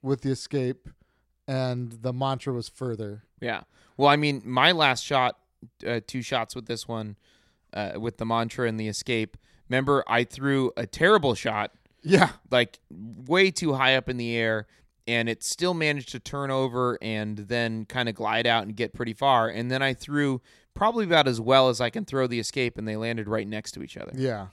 with the escape and the mantra was further. Yeah. Well, I mean, my last shot, uh, two shots with this one uh with the mantra and the escape. Remember I threw a terrible shot. Yeah. Like way too high up in the air and it still managed to turn over and then kind of glide out and get pretty far and then I threw probably about as well as I can throw the escape and they landed right next to each other. Yeah.